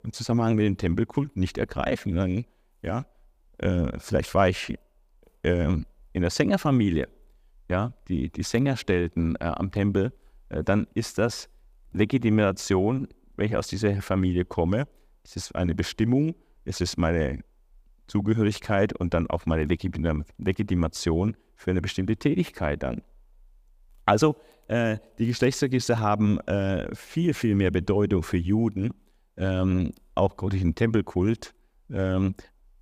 im Zusammenhang mit dem Tempelkult nicht ergreifen. Dann, ja, äh, vielleicht war ich äh, in der Sängerfamilie, ja, die, die Sänger stellten äh, am Tempel. Äh, dann ist das Legitimation, welche aus dieser Familie komme. Es ist eine Bestimmung, es ist meine Zugehörigkeit und dann auch meine Legitimation für eine bestimmte Tätigkeit dann. Also. Die Geschlechterkiste haben äh, viel, viel mehr Bedeutung für Juden, ähm, auch durch den Tempelkult. Ähm,